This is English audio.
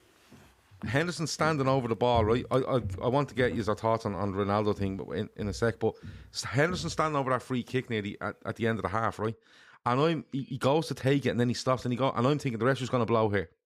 Henderson standing over the ball, right? I, I, I want to get your thoughts on on Ronaldo thing, but in, in a sec. But Henderson standing over that free kick, near at at the end of the half, right? And I'm he goes to take it, and then he stops, and he goes, and I'm thinking the rest is going to blow here.